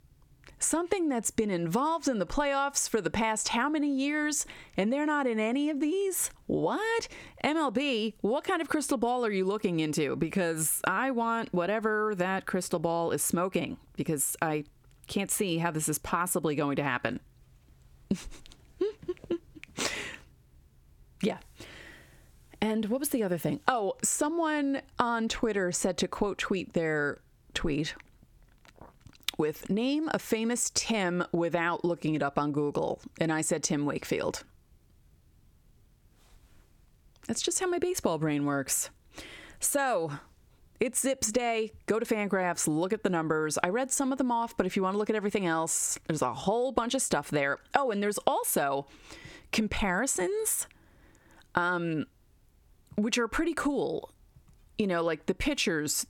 Something that's been involved in the playoffs for the past how many years? And they're not in any of these? What? MLB, what kind of crystal ball are you looking into? Because I want whatever that crystal ball is smoking, because I can't see how this is possibly going to happen. And what was the other thing? Oh, someone on Twitter said to quote tweet their tweet with name a famous Tim without looking it up on Google. And I said Tim Wakefield. That's just how my baseball brain works. So it's Zip's Day. Go to FanGraphs, look at the numbers. I read some of them off, but if you want to look at everything else, there's a whole bunch of stuff there. Oh, and there's also comparisons. Um,. Which are pretty cool. You know, like the pitchers,